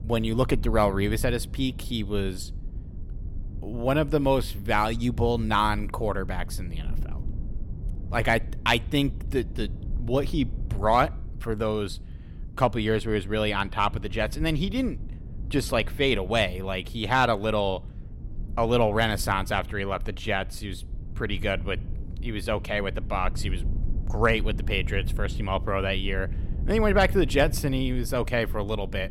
When you look at Darrell Revis at his peak, he was one of the most valuable non quarterbacks in the NFL. Like I, I think that the what he brought for those couple years where he was really on top of the Jets, and then he didn't just like fade away. Like he had a little, a little renaissance after he left the Jets. He was pretty good with he was okay with the Bucks. He was great with the Patriots, first team All Pro that year. And then he went back to the Jets, and he was okay for a little